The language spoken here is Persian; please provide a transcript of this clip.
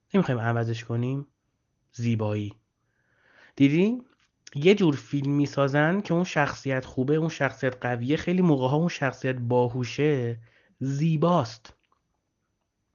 نمیخوایم عوضش کنیم زیبایی دیدی یه جور فیلم میسازن که اون شخصیت خوبه اون شخصیت قویه خیلی موقع ها اون شخصیت باهوشه زیباست